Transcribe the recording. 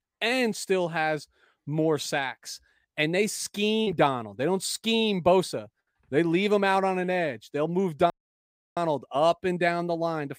and still has more sacks. And they scheme Donald. They don't scheme Bosa. They leave him out on an edge. They'll move Donald up and down the line to